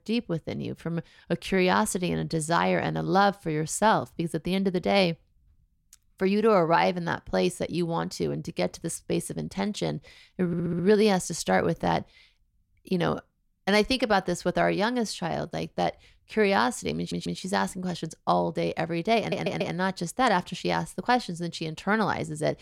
deep within you, from a curiosity and a desire and a love for yourself. Because at the end of the day, for you to arrive in that place that you want to and to get to the space of intention, it really has to start with that, you know. And I think about this with our youngest child, like that curiosity. I mean, she's asking questions all day, every day. And not just that, after she asks the questions, then she internalizes it.